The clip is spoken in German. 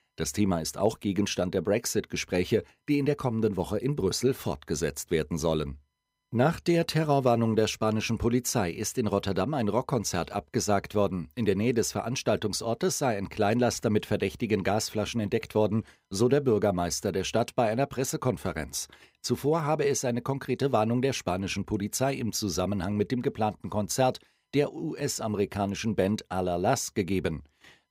Das Thema ist auch Gegenstand der Brexit-Gespräche, die in der kommenden Woche in Brüssel fortgesetzt werden sollen. Nach der Terrorwarnung der spanischen Polizei ist in Rotterdam ein Rockkonzert abgesagt worden. In der Nähe des Veranstaltungsortes sei ein Kleinlaster mit verdächtigen Gasflaschen entdeckt worden, so der Bürgermeister der Stadt bei einer Pressekonferenz. Zuvor habe es eine konkrete Warnung der spanischen Polizei im Zusammenhang mit dem geplanten Konzert der US-amerikanischen Band Las gegeben.